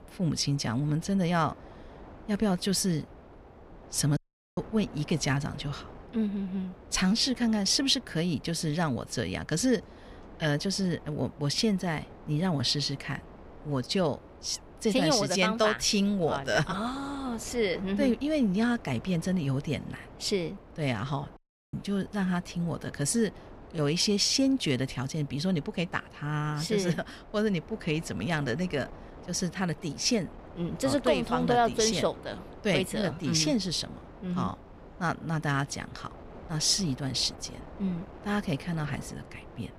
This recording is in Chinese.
父母亲讲，我们真的要要不要就是什么就问一个家长就好。嗯嗯嗯，尝试看看是不是可以，就是让我这样。可是，呃，就是我我现在，你让我试试看。我就这段时间都听我的,聽我的哦，是、嗯、对，因为你要他改变真的有点难，是对啊哈，就让他听我的，可是有一些先决的条件，比如说你不可以打他，是、就是，或者你不可以怎么样的那个，就是他的底线，嗯，这是对方都要遵守的规对，這個、底线是什么？嗯哦、好，那那大家讲好，那试一段时间，嗯，大家可以看到孩子的改变